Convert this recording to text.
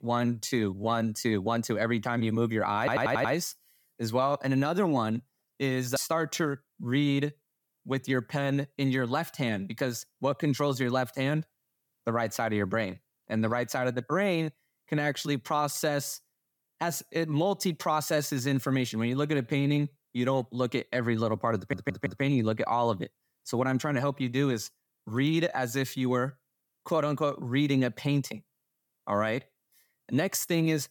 one two one two one two every time you move your eyes, as well. And another one is start to read with your pen in your left hand because what controls your left hand, the right side of your brain and the right side of the brain can actually process as it multi-processes information when you look at a painting you don't look at every little part of the painting you look at all of it so what i'm trying to help you do is read as if you were quote unquote reading a painting all right next thing is